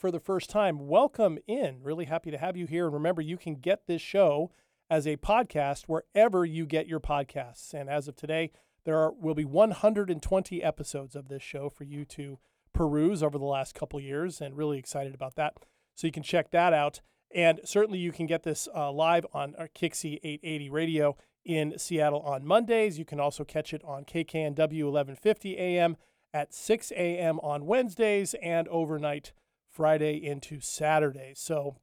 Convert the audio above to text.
the first time, welcome in. Really happy to have you here. And remember, you can get this show as a podcast wherever you get your podcasts. And as of today, there are, will be 120 episodes of this show for you to peruse over the last couple years and really excited about that. So you can check that out. And certainly you can get this uh, live on our Kixie 880 Radio in Seattle on Mondays. You can also catch it on KKNW 1150 a.m. At 6 a.m. on Wednesdays and overnight Friday into Saturday. So